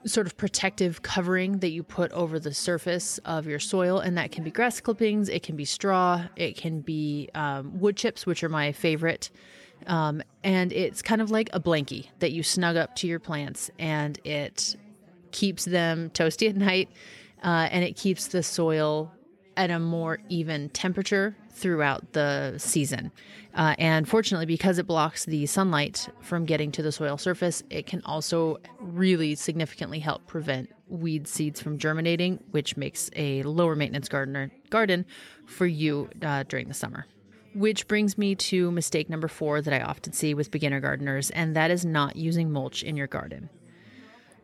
Sort of protective covering that you put over the surface of your soil. And that can be grass clippings, it can be straw, it can be um, wood chips, which are my favorite. Um, and it's kind of like a blankie that you snug up to your plants and it keeps them toasty at night uh, and it keeps the soil at a more even temperature throughout the season. Uh, and fortunately, because it blocks the sunlight from getting to the soil surface, it can also really significantly help prevent weed seeds from germinating, which makes a lower maintenance gardener garden for you uh, during the summer. Which brings me to mistake number four that I often see with beginner gardeners, and that is not using mulch in your garden.